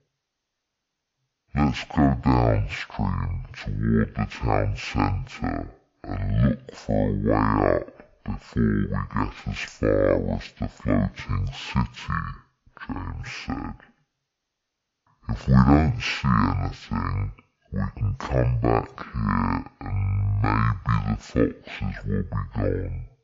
"Let's go downstream toward the town center and look for a way up before we get as far as the floating city," James said. "If we don't see anything, we can come back here and maybe the foxes will be gone."